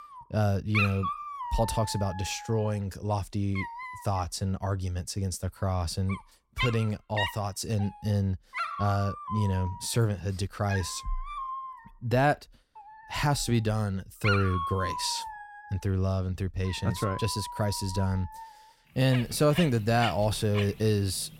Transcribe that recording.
you know, Paul talks about destroying lofty thoughts and arguments against the cross and putting all thoughts in in, uh, you know, servanthood to Christ. That has to be done through grace and through love and through patience, That's right. just as Christ has done. And so I think that that also is